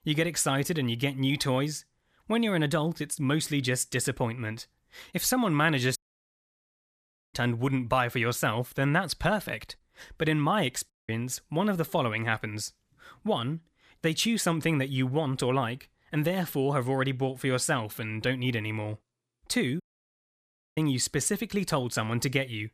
You get excited and you get new toys. When you're an adult, it's mostly just disappointment if someone manages want and wouldn't buy for yourself then that's perfect but in my experience one of the following happens one they choose something that you want or like and therefore have already bought for yourself and don't need any more two something you specifically told someone to get you